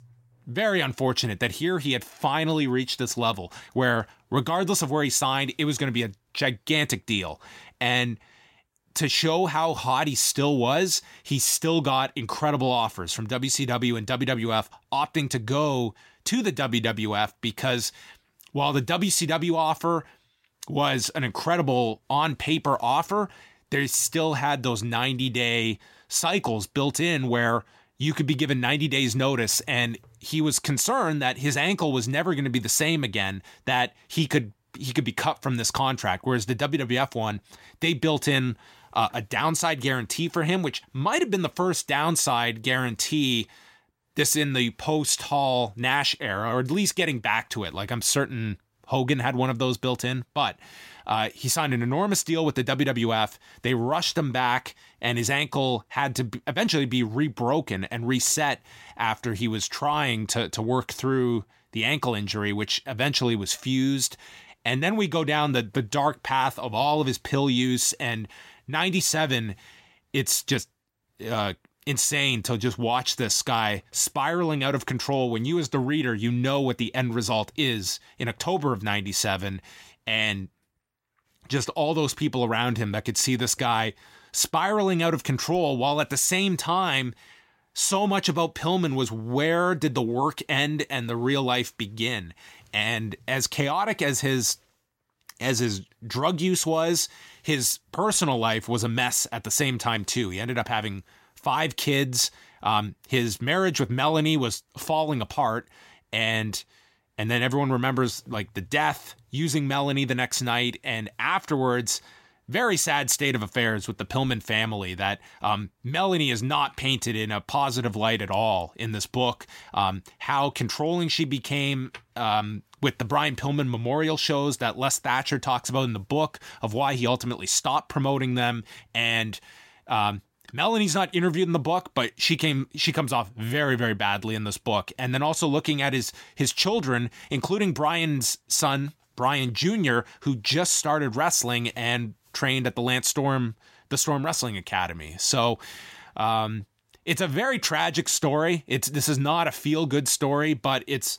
very unfortunate that here he had finally reached this level where regardless of where he signed it was going to be a Gigantic deal. And to show how hot he still was, he still got incredible offers from WCW and WWF opting to go to the WWF because while the WCW offer was an incredible on paper offer, they still had those 90 day cycles built in where you could be given 90 days' notice. And he was concerned that his ankle was never going to be the same again, that he could he could be cut from this contract whereas the WWF one they built in uh, a downside guarantee for him which might have been the first downside guarantee this in the post-Hall Nash era or at least getting back to it like I'm certain Hogan had one of those built in but uh, he signed an enormous deal with the WWF they rushed him back and his ankle had to be, eventually be rebroken and reset after he was trying to to work through the ankle injury which eventually was fused and then we go down the, the dark path of all of his pill use and 97. It's just uh, insane to just watch this guy spiraling out of control when you, as the reader, you know what the end result is in October of 97. And just all those people around him that could see this guy spiraling out of control while at the same time, so much about pillman was where did the work end and the real life begin and as chaotic as his as his drug use was his personal life was a mess at the same time too he ended up having five kids um, his marriage with melanie was falling apart and and then everyone remembers like the death using melanie the next night and afterwards very sad state of affairs with the Pillman family. That um, Melanie is not painted in a positive light at all in this book. Um, how controlling she became um, with the Brian Pillman memorial shows that Les Thatcher talks about in the book of why he ultimately stopped promoting them. And um, Melanie's not interviewed in the book, but she came. She comes off very very badly in this book. And then also looking at his his children, including Brian's son Brian Jr. who just started wrestling and. Trained at the Lance Storm, the Storm Wrestling Academy. So, um, it's a very tragic story. It's this is not a feel good story, but it's